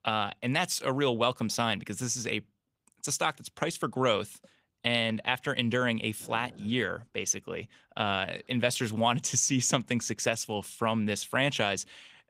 and that's a real welcome sign because this is a it's a stock that's priced for growth and after enduring a flat year, basically, uh, investors wanted to see something successful from this franchise.